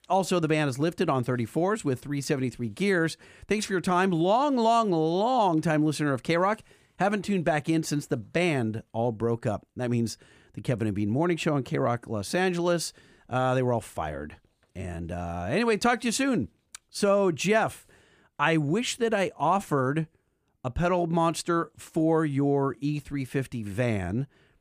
Also, the band is lifted on 34s with 373 gears. Thanks for your time. Long, long, long time listener of K Rock. Haven't tuned back in since the band all broke up. That means the Kevin and Bean morning show on K Rock Los Angeles. Uh, they were all fired. And uh, anyway, talk to you soon. So, Jeff, I wish that I offered a pedal monster for your E350 van.